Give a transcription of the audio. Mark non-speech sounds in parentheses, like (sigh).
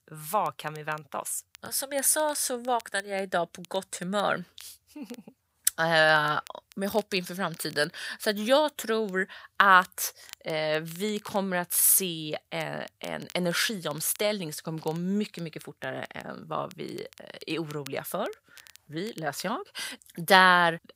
vad kan vi vänta oss? Och som jag sa så vaknade jag idag på gott humör. (laughs) med hopp inför framtiden. Så att Jag tror att eh, vi kommer att se en, en energiomställning som kommer att gå mycket mycket fortare än vad vi är oroliga för. Vi, läser jag. Där